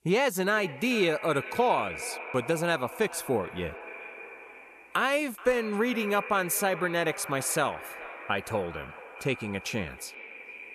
He has an idea of the cause, but doesn't have a fix for it yet. I've been reading up on cybernetics myself, I told him, taking a chance.